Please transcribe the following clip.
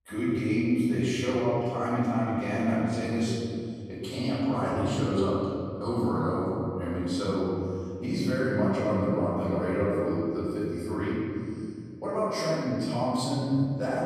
good games they show up time and time again i've been saying this at camp riley shows up over and over you know i mean so he's very much on the on the radar for the, the 53 what about trenton thompson